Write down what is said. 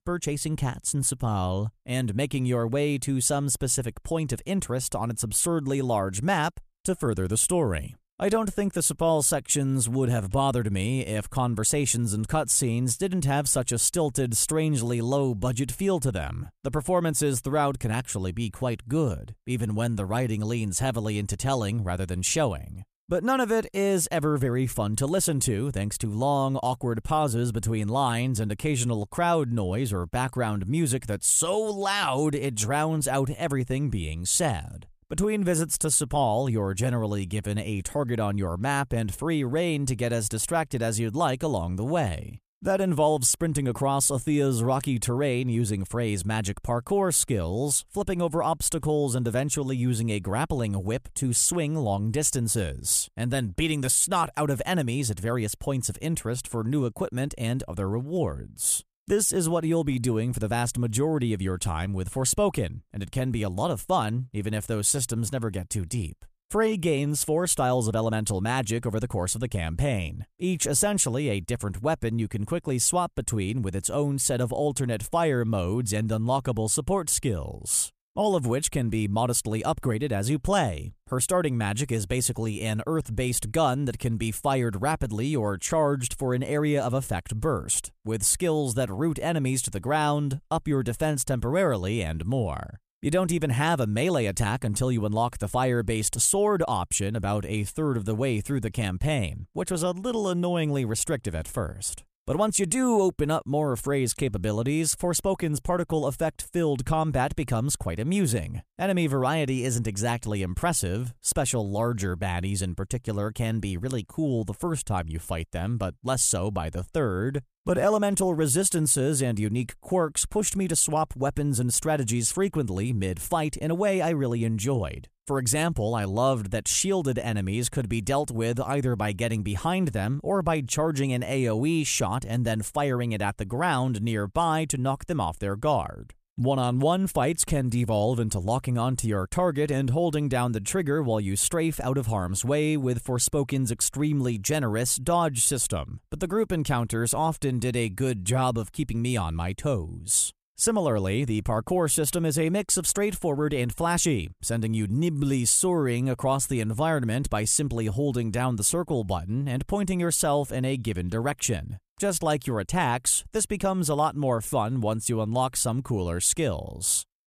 or chasing cats in Sepal, and making your way to some specific point of interest on its absurdly large map to further the story. I don't think the Sepal sections would have bothered me if conversations and cutscenes didn't have such a stilted, strangely low budget feel to them. The performances throughout can actually be quite good, even when the writing leans heavily into telling rather than showing. But none of it is ever very fun to listen to, thanks to long, awkward pauses between lines and occasional crowd noise or background music that's so loud it drowns out everything being said. Between visits to Sepal, you're generally given a target on your map and free reign to get as distracted as you'd like along the way. That involves sprinting across Athea's rocky terrain using Frey's magic parkour skills, flipping over obstacles and eventually using a grappling whip to swing long distances, and then beating the snot out of enemies at various points of interest for new equipment and other rewards. This is what you'll be doing for the vast majority of your time with Forspoken, and it can be a lot of fun, even if those systems never get too deep. Frey gains four styles of elemental magic over the course of the campaign, each essentially a different weapon you can quickly swap between with its own set of alternate fire modes and unlockable support skills, all of which can be modestly upgraded as you play. Her starting magic is basically an earth based gun that can be fired rapidly or charged for an area of effect burst, with skills that root enemies to the ground, up your defense temporarily, and more. You don't even have a melee attack until you unlock the fire based sword option about a third of the way through the campaign, which was a little annoyingly restrictive at first. But once you do open up more phrase capabilities, Forspoken's particle effect filled combat becomes quite amusing. Enemy variety isn't exactly impressive, special larger baddies in particular can be really cool the first time you fight them, but less so by the third. But elemental resistances and unique quirks pushed me to swap weapons and strategies frequently mid fight in a way I really enjoyed. For example, I loved that shielded enemies could be dealt with either by getting behind them or by charging an AoE shot and then firing it at the ground nearby to knock them off their guard. One on one fights can devolve into locking onto your target and holding down the trigger while you strafe out of harm's way with Forspoken's extremely generous dodge system, but the group encounters often did a good job of keeping me on my toes. Similarly, the parkour system is a mix of straightforward and flashy, sending you nibbly soaring across the environment by simply holding down the circle button and pointing yourself in a given direction. Just like your attacks, this becomes a lot more fun once you unlock some cooler skills